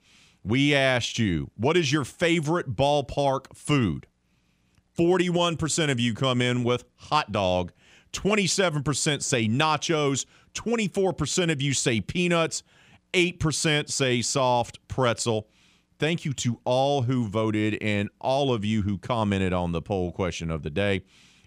We asked you, what is your favorite ballpark food? 41% of you come in with hot dog, 27% say nachos, 24% of you say peanuts. 8% say soft pretzel. Thank you to all who voted and all of you who commented on the poll question of the day.